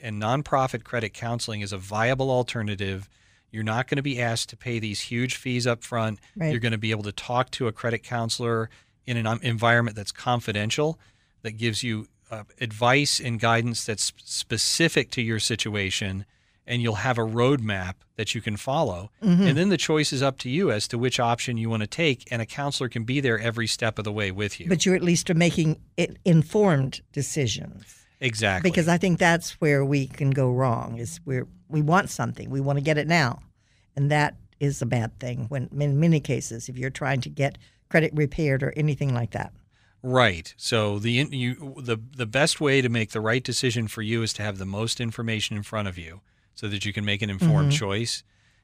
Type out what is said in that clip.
And nonprofit credit counseling is a viable alternative. You're not gonna be asked to pay these huge fees up front. Right. You're gonna be able to talk to a credit counselor in an environment that's confidential, that gives you advice and guidance that's specific to your situation. And you'll have a roadmap that you can follow. Mm-hmm. And then the choice is up to you as to which option you want to take. And a counselor can be there every step of the way with you. But you at least are making informed decisions. Exactly. Because I think that's where we can go wrong is we're, we want something. We want to get it now. And that is a bad thing When in many cases if you're trying to get credit repaired or anything like that. Right. So the, you, the, the best way to make the right decision for you is to have the most information in front of you. So, that you can make an informed mm-hmm. choice.